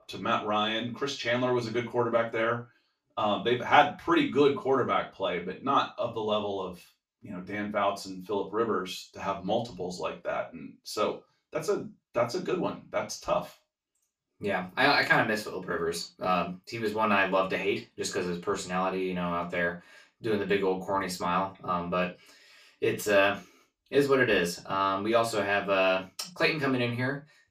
to Matt Ryan. Chris Chandler was a good quarterback there. Uh, they've had pretty good quarterback play, but not of the level of you know Dan Fouts and Philip Rivers to have multiples like that. And so that's a that's a good one. That's tough yeah i, I kind of miss philip rivers um, he was one i love to hate just because of his personality you know out there doing the big old corny smile um, but it's uh is what it is um, we also have uh, clayton coming in here